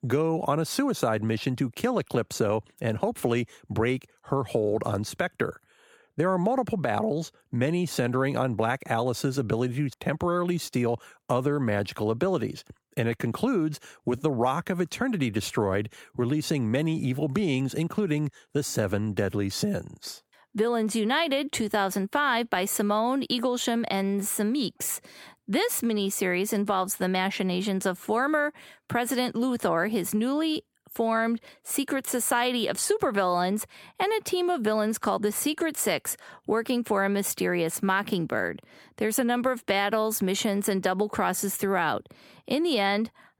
go on a suicide mission to kill Eclipso and hopefully break her hold on Spectre. There are multiple battles, many centering on Black Alice's ability to temporarily steal. Other magical abilities. And it concludes with the Rock of Eternity destroyed, releasing many evil beings, including the seven deadly sins. Villains United 2005 by Simone Eaglesham and Semeeks. This miniseries involves the machinations of former President Luthor, his newly formed secret society of supervillains, and a team of villains called the Secret Six working for a mysterious mockingbird there's a number of battles missions and double crosses throughout in the end